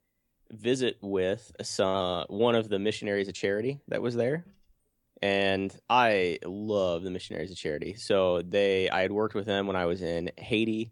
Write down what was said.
Visit with some one of the missionaries of charity that was there, and I love the missionaries of charity. So they, I had worked with them when I was in Haiti,